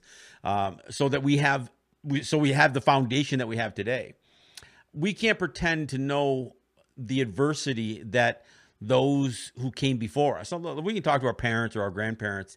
um, so that we have, so we have the foundation that we have today. We can't pretend to know the adversity that those who came before us, so we can talk to our parents or our grandparents,